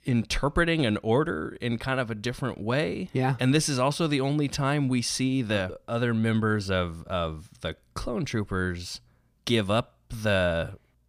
interpreting an order in kind of a different way. Yeah. And this is also the only time we see the other members of, of the Clone Troopers give up the